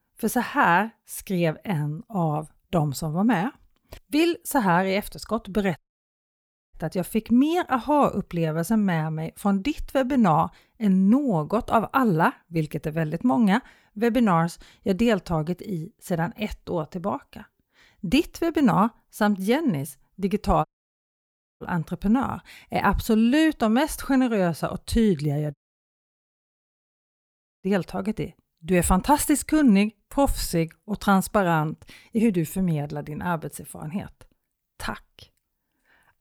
För så här skrev en av de som var med. Vill så här i efterskott berätta att jag fick mer aha upplevelser med mig från ditt webbinar är något av alla, vilket är väldigt många, webinars jag deltagit i sedan ett år tillbaka. Ditt webbinar samt Jennys Digital Entreprenör är absolut de mest generösa och tydliga jag deltagit i. Du är fantastiskt kunnig, proffsig och transparent i hur du förmedlar din arbetserfarenhet. Tack!